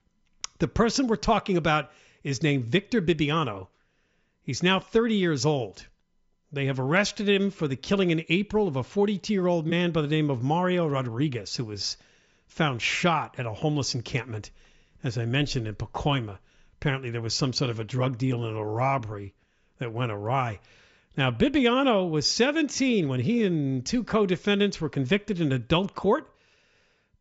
the person we're talking about is named Victor Bibiano. He's now 30 years old. They have arrested him for the killing in April of a 42 year old man by the name of Mario Rodriguez, who was found shot at a homeless encampment, as I mentioned, in Pacoima. Apparently there was some sort of a drug deal and a robbery that went awry. Now Bibiano was 17 when he and two co-defendants were convicted in adult court